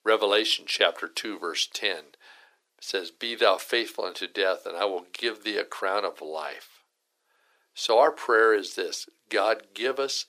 Revelation chapter 2, verse 10 says, Be thou faithful unto death, and I will give thee a crown of life. So our prayer is this God, give us